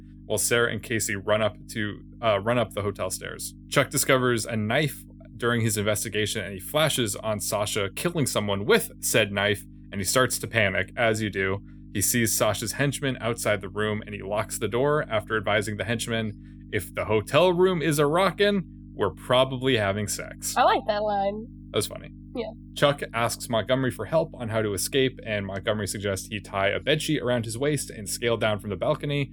while sarah and casey run up to uh, run up the hotel stairs chuck discovers a knife during his investigation and he flashes on sasha killing someone with said knife and he starts to panic as you do he sees sasha's henchman outside the room and he locks the door after advising the henchman if the hotel room is a rockin we're probably having sex i like that line that was funny yeah. Chuck asks Montgomery for help on how to escape, and Montgomery suggests he tie a bedsheet around his waist and scale down from the balcony,